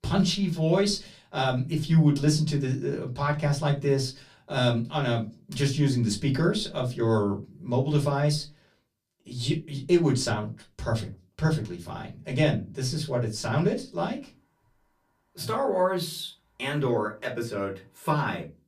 punchy voice. Um, if you would listen to the uh, podcast like this um, on a just using the speakers of your mobile device, you, it would sound perfect, perfectly fine. Again, this is what it sounded like: Star Wars Andor Episode Five,